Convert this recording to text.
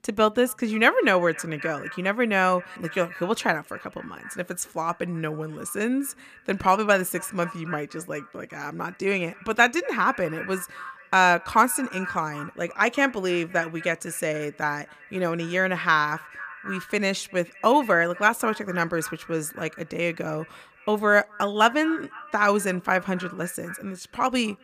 to build this because you never know where it's going to go like you never know like you're like okay we'll try it out for a couple of months and if it's flop and no one listens then probably by the sixth month you might just like be like ah, i'm not doing it but that didn't happen it was a constant incline. Like, I can't believe that we get to say that, you know, in a year and a half, we finished with over, like, last time I checked the numbers, which was like a day ago, over 11,500 listens. And it's probably